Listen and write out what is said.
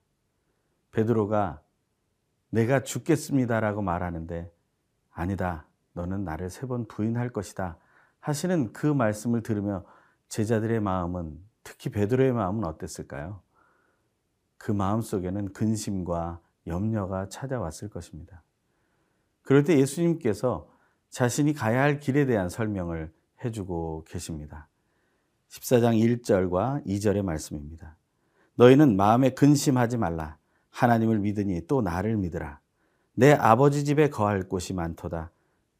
베드로가 "내가 죽겠습니다." 라고 말하는데 "아니다. 너는 나를 세번 부인할 것이다." 사실은 그 말씀을 들으며 제자들의 마음은 특히 베드로의 마음은 어땠을까요? 그 마음 속에는 근심과 염려가 찾아왔을 것입니다. 그럴 때 예수님께서 자신이 가야 할 길에 대한 설명을 해주고 계십니다. 14장 1절과 2절의 말씀입니다. 너희는 마음에 근심하지 말라. 하나님을 믿으니 또 나를 믿으라. 내 아버지 집에 거할 곳이 많도다.